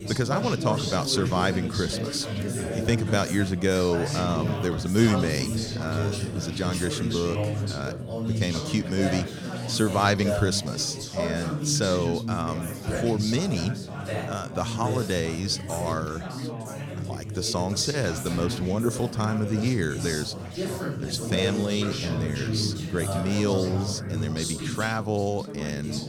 because i want to talk about surviving christmas yeah you think about years ago um, there was a movie made uh, it was a john grisham book It uh, became a cute movie surviving christmas and so um, for many uh, the holidays are like the song says the most wonderful time of the year there's, there's family and there's great meals and there may be travel and